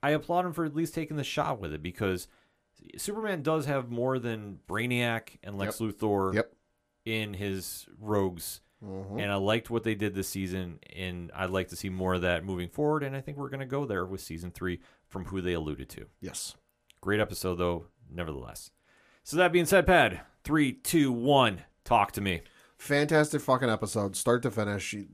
I applaud him for at least taking the shot with it because Superman does have more than Brainiac and Lex yep. Luthor yep. in his rogues. Mm-hmm. And I liked what they did this season. And I'd like to see more of that moving forward. And I think we're going to go there with season three from who they alluded to. Yes. Great episode, though, nevertheless. So that being said, Pad, three, two, one, talk to me. Fantastic fucking episode, start to finish.